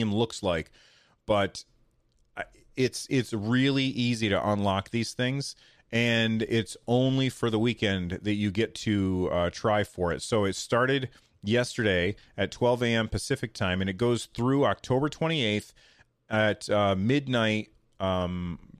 looks like but it's it's really easy to unlock these things and it's only for the weekend that you get to uh, try for it so it started yesterday at 12 a.m. Pacific time and it goes through October 28th at uh, midnight um,